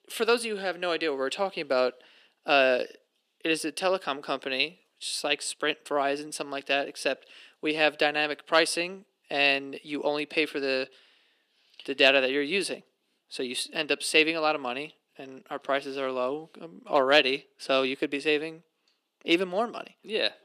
for those of you who have no idea what we're talking about, uh, it is a telecom company, just like Sprint, Verizon, something like that, except. We have dynamic pricing, and you only pay for the the data that you're using. So you end up saving a lot of money and our prices are low already, so you could be saving even more money. Yeah,